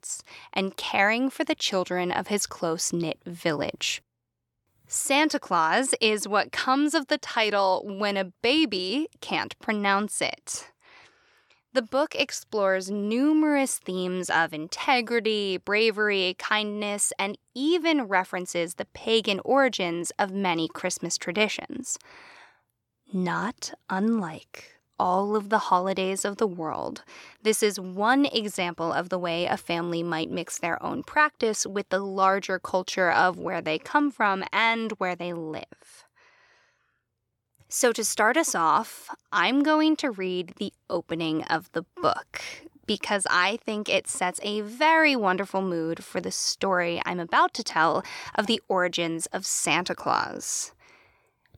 and caring for the children of his close knit village Santa Claus is what comes of the title when a baby can't pronounce it The book explores numerous themes of integrity bravery kindness and even references the pagan origins of many Christmas traditions not unlike all of the holidays of the world. This is one example of the way a family might mix their own practice with the larger culture of where they come from and where they live. So, to start us off, I'm going to read the opening of the book because I think it sets a very wonderful mood for the story I'm about to tell of the origins of Santa Claus.